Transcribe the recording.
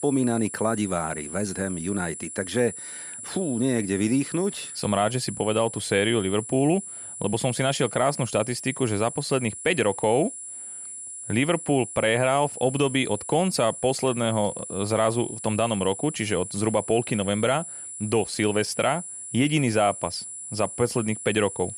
kladivári West Ham United. Takže fú, niekde vydýchnuť. Som rád, že si povedal tú sériu Liverpoolu, lebo som si našiel krásnu štatistiku, že za posledných 5 rokov Liverpool prehral v období od konca posledného zrazu v tom danom roku, čiže od zhruba polky novembra do Silvestra, jediný zápas za posledných 5 rokov.